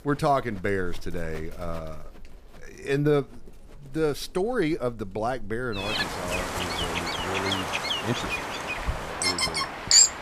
we're talking bears today. Uh, and the the story of the black bear in Arkansas is a really interesting one. It is a,